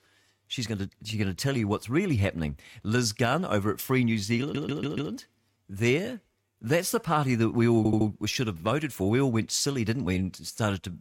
She's going to, she's going to tell you what's really happening. Liz Gunn over at Free New Zealand, there. That's the party that we all we should have voted for. We all went silly, didn't we, and started to